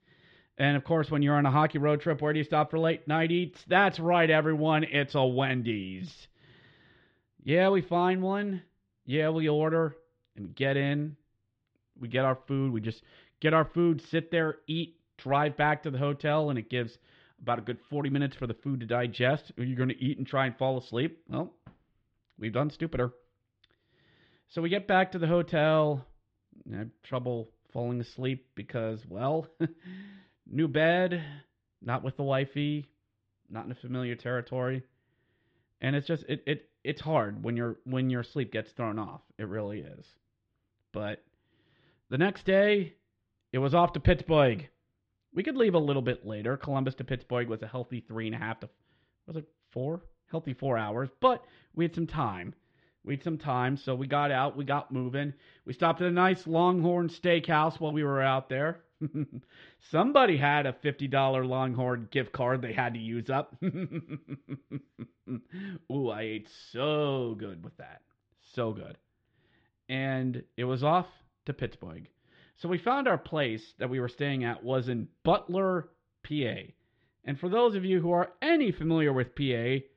And of course, when you're on a hockey road trip, where do you stop for late night eats? That's right, everyone. It's a Wendy's. Yeah, we find one. Yeah, we order and get in. We get our food. We just get our food, sit there, eat, drive back to the hotel, and it gives about a good 40 minutes for the food to digest. Are you going to eat and try and fall asleep? Well, we've done stupider. So we get back to the hotel. I have trouble falling asleep because, well,. New bed, not with the wifey, not in a familiar territory, and it's just it it it's hard when your when your sleep gets thrown off. It really is, but the next day it was off to Pittsburgh. We could leave a little bit later. Columbus to Pittsburgh was a healthy three and a half to was it four healthy four hours, but we had some time. We had some time, so we got out. We got moving. We stopped at a nice Longhorn Steakhouse while we were out there. Somebody had a $50 Longhorn gift card they had to use up. Ooh, I ate so good with that. So good. And it was off to Pittsburgh. So we found our place that we were staying at was in Butler, PA. And for those of you who are any familiar with PA,